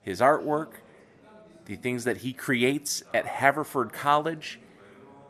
his artwork, the things that he creates at Haverford College,